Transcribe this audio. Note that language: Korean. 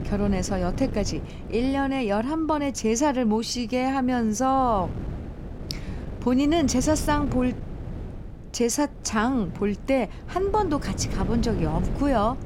결혼해서 여태까지 1년에 11번의 제사를 모시게 하면서 본인은 제사상 볼 제사장 볼때한 번도 같이 가본 적이 없고요.